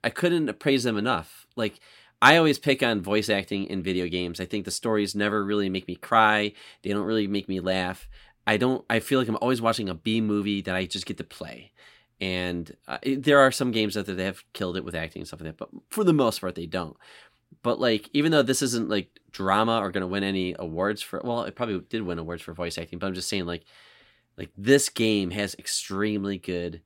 i couldn't appraise them enough like i always pick on voice acting in video games i think the stories never really make me cry they don't really make me laugh i don't i feel like i'm always watching a b movie that i just get to play and uh, there are some games out there that have killed it with acting and stuff like that but for the most part they don't but like even though this isn't like drama or gonna win any awards for well it probably did win awards for voice acting but i'm just saying like like this game has extremely good